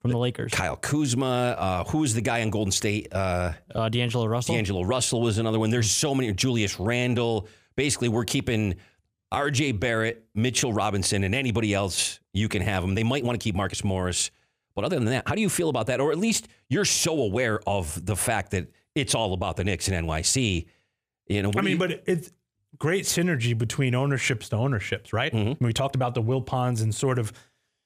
the Lakers. Kyle Kuzma. Uh, Who is the guy in Golden State? Uh, uh, D'Angelo Russell. D'Angelo Russell was another one. There's so many. Julius Randle. Basically, we're keeping R.J. Barrett, Mitchell Robinson, and anybody else. You can have them. They might want to keep Marcus Morris. But other than that, how do you feel about that? Or at least you're so aware of the fact that it's all about the Knicks and NYC. You know what I do you- mean, but it's great synergy between ownerships to ownerships right mm-hmm. when we talked about the will and sort of